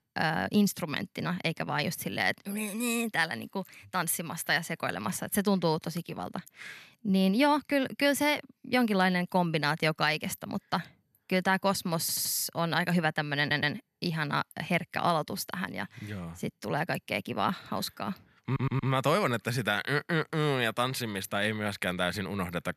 instrumenttina, eikä vaan just silleen, että täällä niin tanssimassa ja sekoilemassa. Että se tuntuu tosi kivalta. Niin joo, kyllä kyl se jonkinlainen kombinaatio kaikesta, mutta kyllä tämä kosmos on aika hyvä tämmöinen ihana herkkä aloitus tähän ja sitten tulee kaikkea kivaa hauskaa. Mä toivon, että sitä mm, mm, mm, ja tanssimista ei myöskään täysin unohdeta,